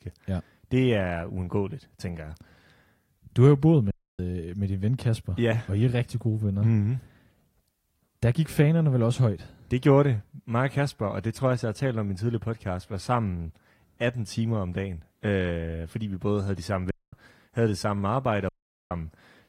ja. Det er uundgåeligt, tænker jeg Du har jo boet med, øh, med din ven Kasper ja. Og I er rigtig gode venner mm-hmm. Der gik fanerne vel også højt Det gjorde det, mig og Kasper Og det tror jeg jeg har talt om i min tidligere podcast Var sammen 18 timer om dagen øh, Fordi vi både havde de samme venner Havde det samme arbejde sammen